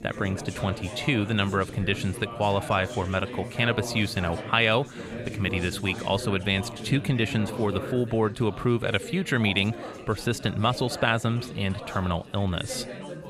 That brings to 22 the number of conditions that qualify for medical cannabis use in Ohio. The committee this week also advanced two conditions for the full. Board to approve at a future meeting persistent muscle spasms and terminal illness.